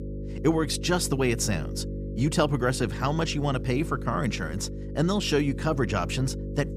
It works just the way it sounds. You tell Progressive how much you want to pay for car insurance, and they'll show you coverage options that